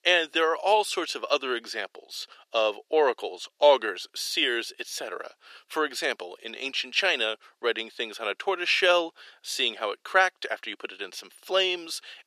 And there are all sorts of other examples of oracles, augurs, seers, etc. For example, in ancient China, writing things on a tortoise shell, seeing how it cracked after you put it in some flames,